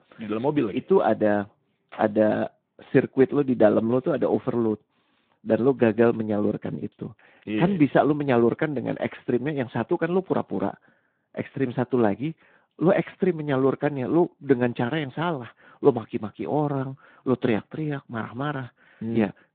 Di dalam mobil lagi. Itu ada ada sirkuit lo di dalam lo tuh ada overload dan lo gagal menyalurkan itu yeah. kan bisa lo menyalurkan dengan ekstremnya yang satu kan lo pura-pura ekstrem satu lagi lo ekstrem menyalurkannya lo dengan cara yang salah lo maki-maki orang lo teriak-teriak marah-marah hmm. ya